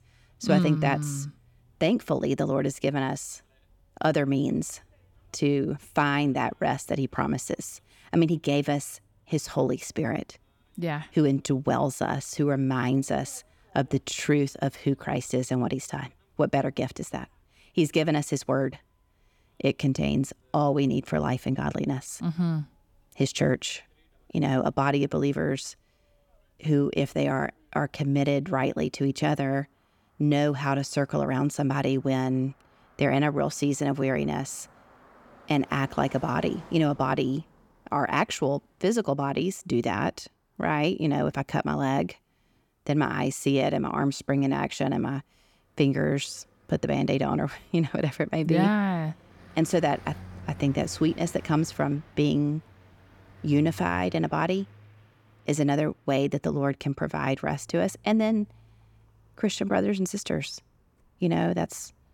So mm. I think that's thankfully the Lord has given us other means. To find that rest that he promises. I mean, he gave us his Holy Spirit, yeah. who indwells us, who reminds us of the truth of who Christ is and what he's done. What better gift is that? He's given us his word, it contains all we need for life and godliness. Mm-hmm. His church, you know, a body of believers who, if they are, are committed rightly to each other, know how to circle around somebody when they're in a real season of weariness. And act like a body. You know, a body, our actual physical bodies do that, right? You know, if I cut my leg, then my eyes see it and my arms spring in action and my fingers put the band aid on or, you know, whatever it may be. Yeah. And so that, I, I think that sweetness that comes from being unified in a body is another way that the Lord can provide rest to us. And then Christian brothers and sisters, you know, that's